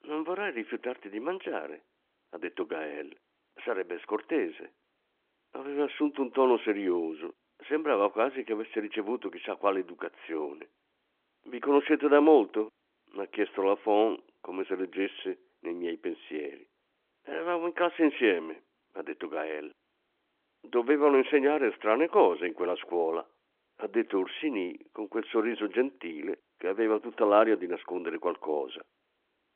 Non vorrai rifiutarti di mangiare, ha detto Gael. Sarebbe scortese. Aveva assunto un tono serioso. sembrava quasi che avesse ricevuto chissà quale educazione. Vi conoscete da molto? mi ha chiesto Lafon come se leggesse nei miei pensieri. Eravamo in classe insieme, ha detto Gael. Dovevano insegnare strane cose in quella scuola, ha detto Ursini con quel sorriso gentile che aveva tutta l'aria di nascondere qualcosa.